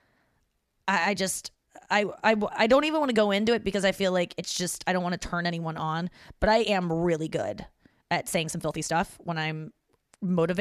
I just I, I i don't even want to go into it because I feel like it's just I don't want to turn anyone on. But I am really good at saying some filthy stuff when I'm